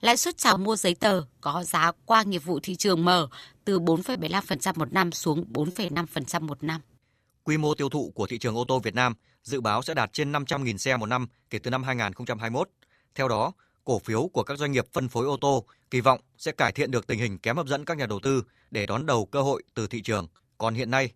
lãi suất chào mua giấy tờ có giá qua nghiệp vụ thị trường mở từ 4,75% một năm xuống 4,5% một năm. Quy mô tiêu thụ của thị trường ô tô Việt Nam dự báo sẽ đạt trên 500.000 xe một năm kể từ năm 2021. Theo đó, cổ phiếu của các doanh nghiệp phân phối ô tô kỳ vọng sẽ cải thiện được tình hình kém hấp dẫn các nhà đầu tư để đón đầu cơ hội từ thị trường, còn hiện nay